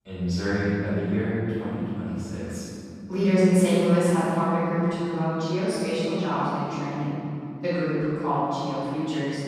in Missouri by the year 2026. Leaders in St. Louis have formed a group to promote geospatial jobs and training. The group, called GeoFutures,